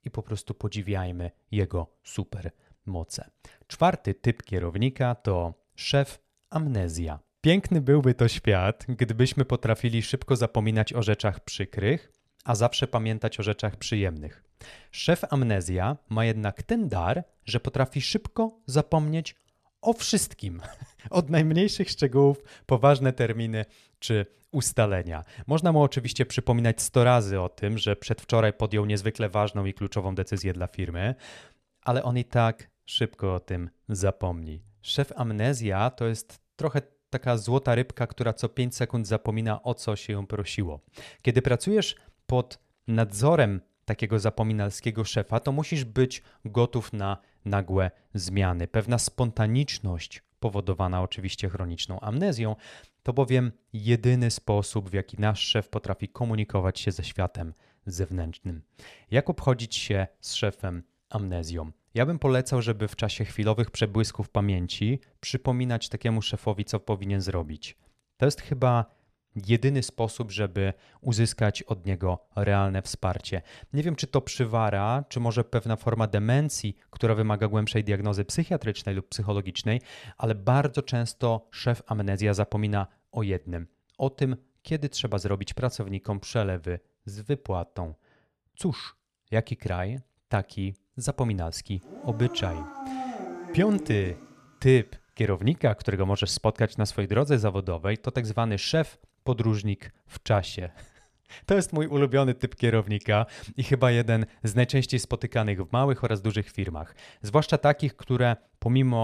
i po prostu podziwiajmy jego super Czwarty typ kierownika to szef amnezja. Piękny byłby to świat, gdybyśmy potrafili szybko zapominać o rzeczach przykrych, a zawsze pamiętać o rzeczach przyjemnych. Szef amnezja ma jednak ten dar, że potrafi szybko zapomnieć o wszystkim, od najmniejszych szczegółów, poważne terminy czy ustalenia. Można mu oczywiście przypominać sto razy o tym, że przedwczoraj podjął niezwykle ważną i kluczową decyzję dla firmy, ale on i tak szybko o tym zapomni. Szef amnezja to jest trochę taka złota rybka, która co 5 sekund zapomina o co się ją prosiło. Kiedy pracujesz pod nadzorem takiego zapominalskiego szefa, to musisz być gotów na Nagłe zmiany. Pewna spontaniczność, powodowana oczywiście chroniczną amnezją, to bowiem jedyny sposób, w jaki nasz szef potrafi komunikować się ze światem zewnętrznym. Jak obchodzić się z szefem amnezją? Ja bym polecał, żeby w czasie chwilowych przebłysków pamięci przypominać takiemu szefowi, co powinien zrobić. To jest chyba jedyny sposób, żeby uzyskać od niego realne wsparcie. Nie wiem czy to przywara, czy może pewna forma demencji, która wymaga głębszej diagnozy psychiatrycznej lub psychologicznej, ale bardzo często szef amnezja zapomina o jednym, o tym, kiedy trzeba zrobić pracownikom przelewy z wypłatą. Cóż, jaki kraj, taki zapominalski obyczaj. Piąty typ kierownika, którego możesz spotkać na swojej drodze zawodowej, to tak zwany szef Podróżnik w czasie. To jest mój ulubiony typ kierownika i chyba jeden z najczęściej spotykanych w małych oraz dużych firmach, zwłaszcza takich, które pomimo